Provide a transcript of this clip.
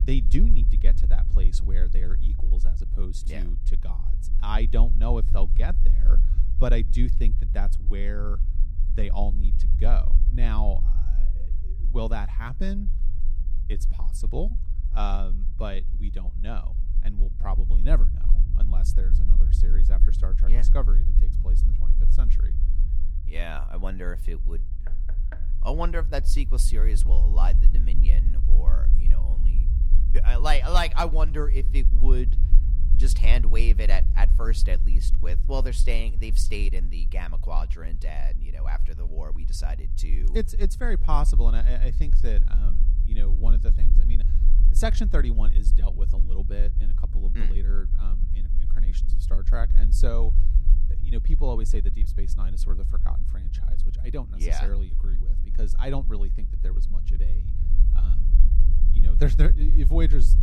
they do need to get to that place where they are equals as opposed to yeah. to gods. I don't know if they'll get there, but I do think that that's where. They all need to go. Now, uh, will that happen? It's possible, um, but we don't know, and we'll probably never know unless there's another series after Star Trek yeah. Discovery that takes place in the 25th century. Yeah, I wonder if it would. I wonder if that sequel series will elide the Dominion or, you know, only. Like, like I wonder if it would. Just hand wave it at at first, at least with. Well, they're staying; they've stayed in the Gamma Quadrant, and you know, after the war, we decided to. It's it's very possible, and I I think that um, you know, one of the things I mean, Section Thirty-One is dealt with a little bit in a couple of the Mm -hmm. later um incarnations of Star Trek, and so, you know, people always say that Deep Space Nine is sort of the forgotten franchise, which I don't necessarily agree with because I don't really think that there was much of a um. You know, there's there Voyagers,